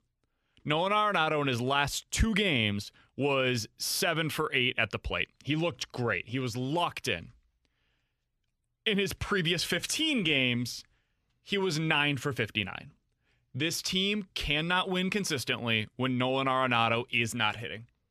nolan aronado in his last two games was 7 for 8 at the plate he looked great he was locked in in his previous 15 games he was 9 for 59 this team cannot win consistently when nolan aronado is not hitting